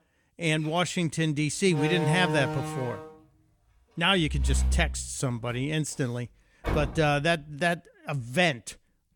and Washington D.C. We didn't have that before. Now you could just text somebody instantly. But uh, that that event,